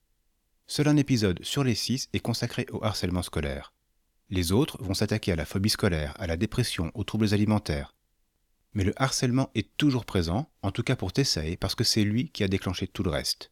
Seul un épisode sur les six est consacré au harcèlement scolaire. Les autres vont s'attaquer à la phobie scolaire, à la dépression, aux troubles alimentaires. Mais le harcèlement est toujours présent, en tout cas pour Tessae, parce que c'est lui qui a déclenché tout le reste.